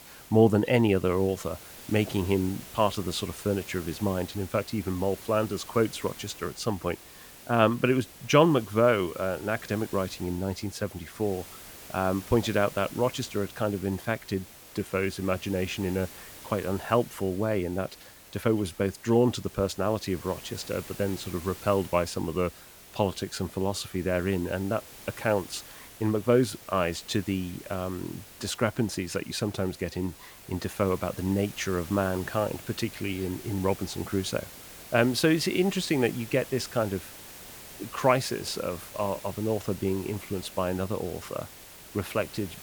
more than any other author, making him part of the sort of furniture of his mind. And in fact, even Moll Flanders quotes Rochester at some point. Um, but it was John McVeigh, uh, an academic writing in 1974, um, pointed out that Rochester had kind of infected Defoe's imagination in a quite unhelpful way and that. Defoe was both drawn to the personality of Rochester but then sort of repelled by some of the politics and philosophy therein and that accounts in McVoe's eyes to the um, discrepancies that you sometimes get in in Defoe about the nature of mankind particularly in in Robinson Crusoe um so it's interesting that you get this kind of crisis of of an author being influenced by another author reflected